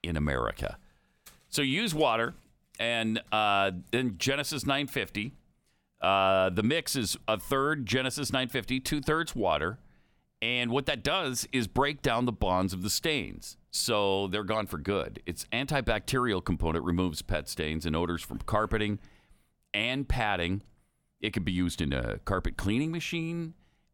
in America. So use water. And uh, then Genesis 950. Uh, the mix is a third Genesis 950, two thirds water. And what that does is break down the bonds of the stains. So they're gone for good. Its antibacterial component removes pet stains and odors from carpeting and padding. It could be used in a carpet cleaning machine.